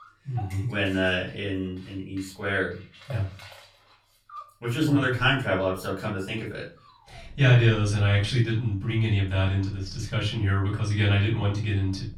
mm-hmm. when uh, in in e squared yeah which is right. another time travel episode come to think of it yeah, it is, and I actually didn't bring any of that into this discussion here because, again, I didn't want to get into